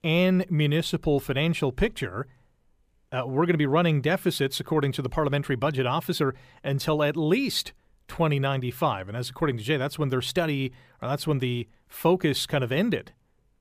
and municipal financial picture, uh, we're going to be running deficits, according to the Parliamentary Budget Officer, until at least 2095. And as according to Jay, that's when their study, or that's when the focus kind of ended.